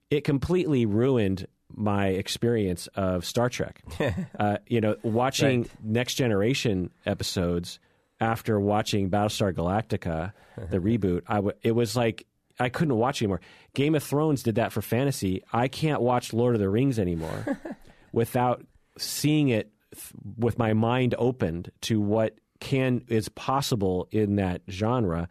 it completely ruined my experience of star trek uh, you know watching right. next generation episodes after watching battlestar galactica uh-huh. the reboot I w- it was like i couldn't watch anymore game of thrones did that for fantasy i can't watch lord of the rings anymore without seeing it th- with my mind opened to what can is possible in that genre